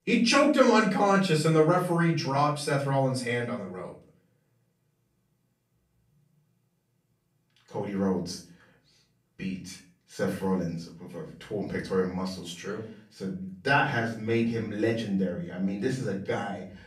He choked him unconscious, and the referee dropped Seth Rollins' hand on the rope. Cody Rhodes beat Seth Rollins with a torn pectoral muscle. It's true. So that has made him legendary. I mean, this is a guy